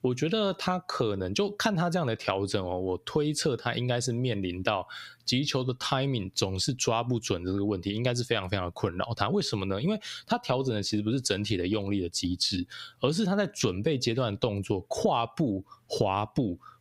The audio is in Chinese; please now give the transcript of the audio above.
我觉得他可能就看他这样的调整哦，我推测他应该是面临到击球的 timing 总是抓不准的这个问题，应该是非常非常的困扰他。为什么呢？因为他调整的其实不是整体的用力的机制，而是他在准备阶段的动作跨步、滑步。